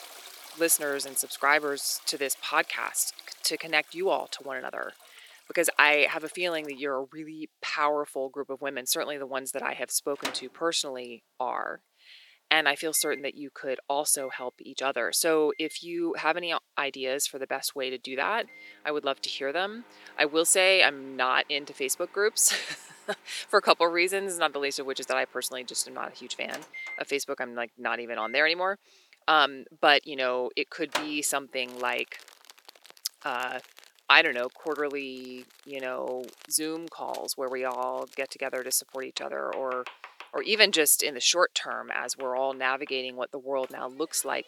listeners and subscribers to this podcast to connect you all to one another. Because I have a feeling that you're a really powerful group of women. Certainly the ones that I have spoken to personally are. And I feel certain that you could also help each other. So if you have any ideas for the best way to do that, i would love to hear them i will say i'm not into facebook groups for a couple of reasons not the least of which is that i personally just am not a huge fan of facebook i'm like not even on there anymore um, but you know it could be something like uh i don't know quarterly you know zoom calls where we all get together to support each other or or even just in the short term as we're all navigating what the world now looks